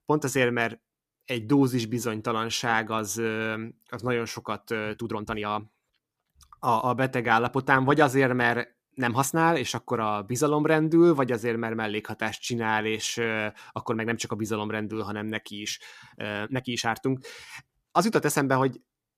Pont azért, mert egy dózis bizonytalanság az, az nagyon sokat tud rontani a, a, a beteg állapotán. Vagy azért, mert nem használ, és akkor a bizalom rendül, vagy azért, mert mellékhatást csinál, és ö, akkor meg nem csak a bizalom rendül, hanem neki is, ö, neki is, ártunk. Az jutott eszembe, hogy